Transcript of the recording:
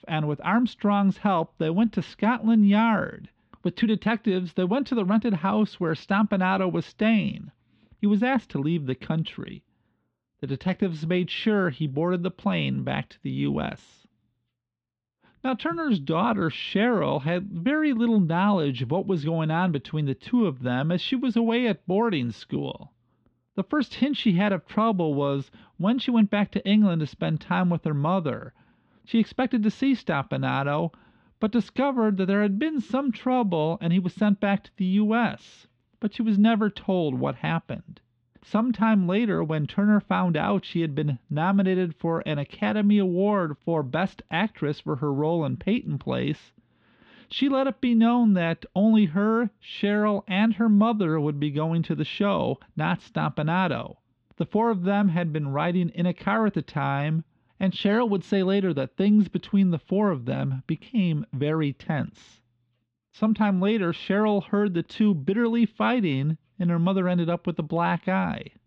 and with Armstrong's help, they went to Scotland Yard. With two detectives, they went to the rented house where Stampinato was staying. He was asked to leave the country. The detectives made sure he boarded the plane back to the U.S. Now, Turner's daughter, Cheryl, had very little knowledge of what was going on between the two of them as she was away at boarding school. The first hint she had of trouble was when she went back to England to spend time with her mother. She expected to see Steppenato, but discovered that there had been some trouble and he was sent back to the U.S. But she was never told what happened. Sometime later when Turner found out she had been nominated for an Academy Award for best actress for her role in Peyton Place, she let it be known that only her, Cheryl and her mother would be going to the show, not Stapanato. The four of them had been riding in a car at the time, and Cheryl would say later that things between the four of them became very tense. Sometime later Cheryl heard the two bitterly fighting and her mother ended up with a black eye.